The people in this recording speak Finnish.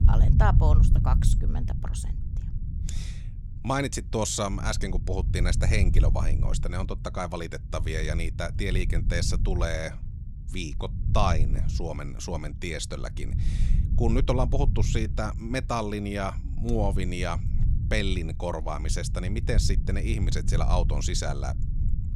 alentaa poonusta 20 prosenttia. Mainitsit tuossa äsken, kun puhuttiin näistä henkilövahingoista. Ne on totta kai valitettavia ja niitä tieliikenteessä tulee viikoittain Suomen, Suomen tiestölläkin kun nyt ollaan puhuttu siitä metallin ja muovin ja pellin korvaamisesta, niin miten sitten ne ihmiset siellä auton sisällä,